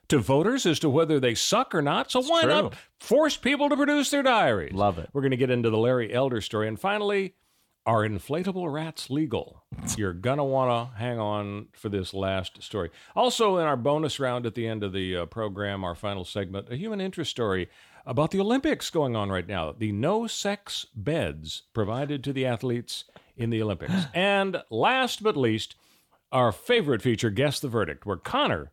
to voters as to whether they suck or not so it's why true. not force people to produce their diaries love it we're going to get into the larry elder story and finally are inflatable rats legal you're going to want to hang on for this last story also in our bonus round at the end of the uh, program our final segment a human interest story about the olympics going on right now the no sex beds provided to the athletes in the olympics and last but least our favorite feature guess the verdict where connor